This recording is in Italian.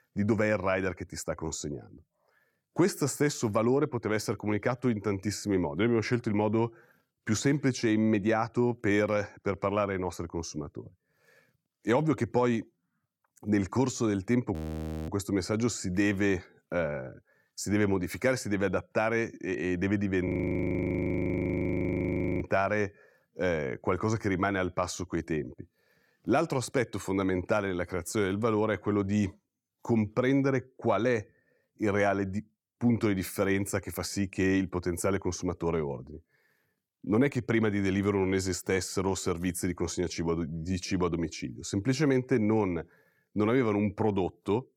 di dov'è il rider che ti sta consegnando. Questo stesso valore poteva essere comunicato in tantissimi modi. Noi abbiamo scelto il modo: più semplice e immediato per, per parlare ai nostri consumatori. È ovvio che poi nel corso del tempo questo messaggio si deve, eh, si deve modificare, si deve adattare e, e deve diventare eh, qualcosa che rimane al passo coi tempi. L'altro aspetto fondamentale nella creazione del valore è quello di comprendere qual è il reale di- punto di differenza che fa sì che il potenziale consumatore ordini. Non è che prima di Delivero non esistessero servizi di consegna cibo, di cibo a domicilio, semplicemente non, non avevano un prodotto,